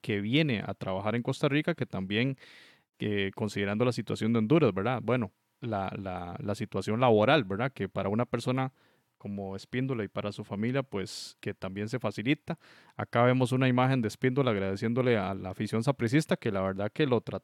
que viene a trabajar en Costa Rica, que también, eh, considerando la situación de Honduras, ¿verdad? Bueno, la, la, la situación laboral, ¿verdad?, que para una persona como Espíndola y para su familia, pues que también se facilita. Acá vemos una imagen de Espíndola agradeciéndole a la afición sapricista, que la verdad que lo